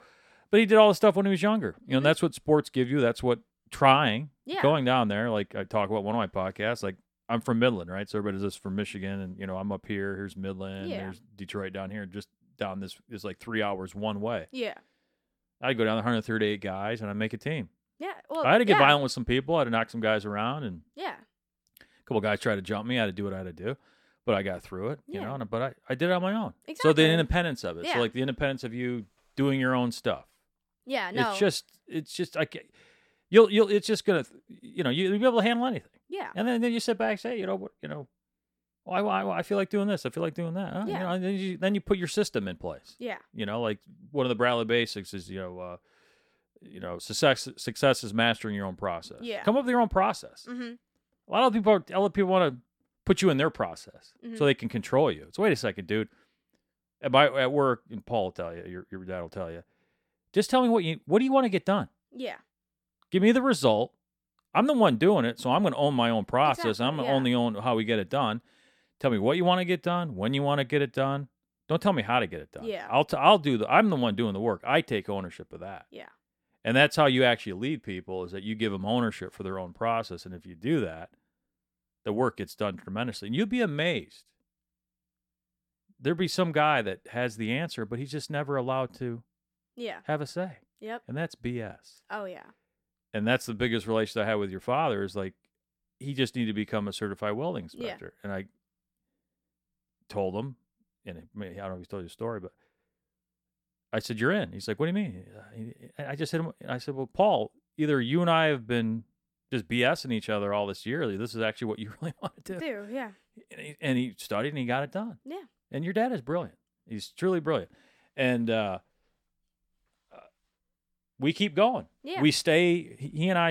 but he did all the stuff when he was younger. You mm-hmm. know, and that's what sports give you. That's what trying, yeah. going down there, like I talk about one of my podcasts. Like, I'm from Midland, right? So everybody's just from Michigan. And, you know, I'm up here. Here's Midland. There's yeah. Detroit down here. Just down this is like three hours one way. Yeah. I go down the 138 guys and I make a team. Yeah, well, I had to get yeah. violent with some people. I had to knock some guys around, and yeah, a couple of guys tried to jump me. I had to do what I had to do, but I got through it, you yeah. know. But I, I did it on my own. Exactly. So the independence of it, yeah. So like the independence of you doing your own stuff. Yeah, no, it's just it's just like you'll you'll it's just gonna you know you will be able to handle anything. Yeah, and then, then you sit back and say hey, you know what, you know well, I well, I, well, I feel like doing this. I feel like doing that. Huh? Yeah, you know, then you then you put your system in place. Yeah, you know, like one of the Bradley basics is you know. Uh, you know, success success is mastering your own process. Yeah, come up with your own process. Mm-hmm. A lot of people, are, a lot of people want to put you in their process mm-hmm. so they can control you. So wait a second, dude. At, my, at work, and Paul will tell you, your your dad will tell you. Just tell me what you what do you want to get done. Yeah. Give me the result. I'm the one doing it, so I'm going to own my own process. Exactly. I'm going to only own how we get it done. Tell me what you want to get done, when you want to get it done. Don't tell me how to get it done. Yeah. I'll t- I'll do the. I'm the one doing the work. I take ownership of that. Yeah. And that's how you actually lead people is that you give them ownership for their own process. And if you do that, the work gets done tremendously. And you'd be amazed. There'd be some guy that has the answer, but he's just never allowed to yeah. have a say. Yep. And that's BS. Oh, yeah. And that's the biggest relationship I had with your father is like, he just needed to become a certified welding inspector. Yeah. And I told him, and I don't know if he told you the story, but i said you're in he's like what do you mean i just hit him i said well paul either you and i have been just bsing each other all this year or this is actually what you really wanted to do, do yeah and he, and he studied and he got it done yeah and your dad is brilliant he's truly brilliant and uh, uh we keep going yeah we stay he and